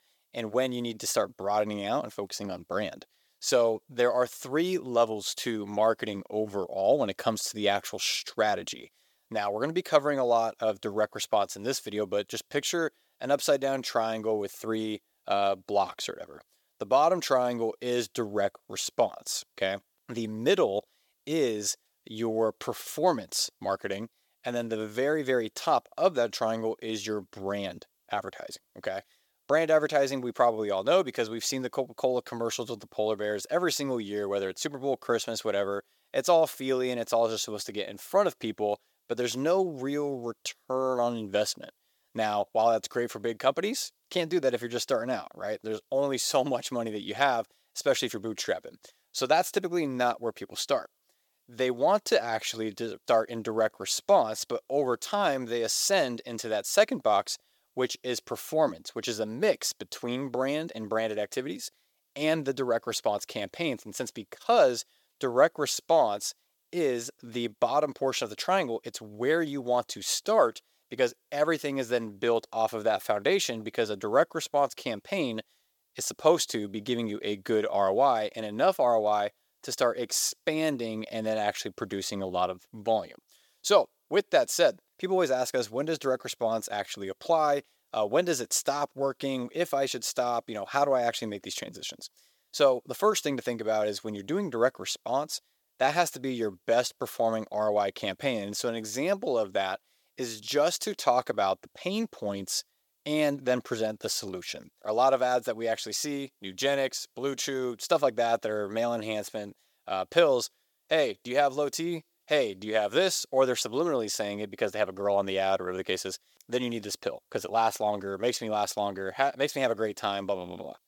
and when you need to start broadening out and focusing on brand. So, there are three levels to marketing overall when it comes to the actual strategy. Now, we're gonna be covering a lot of direct response in this video, but just picture an upside down triangle with three uh, blocks or whatever. The bottom triangle is direct response, okay? The middle is your performance marketing. And then the very, very top of that triangle is your brand advertising, okay? Brand advertising, we probably all know because we've seen the Coca Cola commercials with the Polar Bears every single year, whether it's Super Bowl, Christmas, whatever. It's all feely and it's all just supposed to get in front of people. But there's no real return on investment. Now, while that's great for big companies, can't do that if you're just starting out, right? There's only so much money that you have, especially if you're bootstrapping. So that's typically not where people start. They want to actually start in direct response, but over time, they ascend into that second box, which is performance, which is a mix between brand and branded activities and the direct response campaigns. And since because direct response, is the bottom portion of the triangle it's where you want to start because everything is then built off of that foundation because a direct response campaign is supposed to be giving you a good roi and enough roi to start expanding and then actually producing a lot of volume so with that said people always ask us when does direct response actually apply uh, when does it stop working if i should stop you know how do i actually make these transitions so the first thing to think about is when you're doing direct response that has to be your best performing ROI campaign. And so an example of that is just to talk about the pain points and then present the solution. A lot of ads that we actually see, eugenics, Bluetooth, stuff like that, that are male enhancement uh, pills. Hey, do you have low T? Hey, do you have this? Or they're subliminally saying it because they have a girl on the ad or whatever the case is, then you need this pill, because it lasts longer, makes me last longer, ha- makes me have a great time, blah, blah, blah, blah.